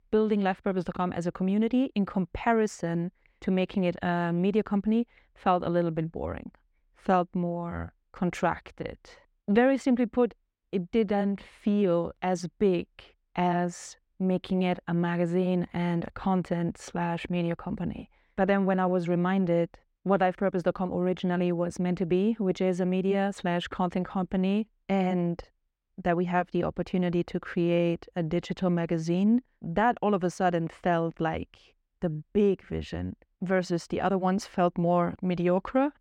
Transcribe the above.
building com as a community, in comparison to making it a media company, felt a little bit boring. Felt more yeah. contracted. Very simply put, it didn't feel as big as making it a magazine and a content slash media company. But then, when I was reminded what lifepurpose.com originally was meant to be, which is a media slash content company, and that we have the opportunity to create a digital magazine, that all of a sudden felt like the big vision versus the other ones felt more mediocre or,